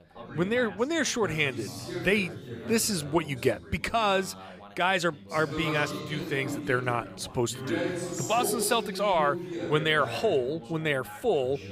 When they're, when they're shorthanded, they, this is what you get because guys are, are being asked to do things that they're not supposed to do. The Boston Celtics are, when they're whole, when they're full,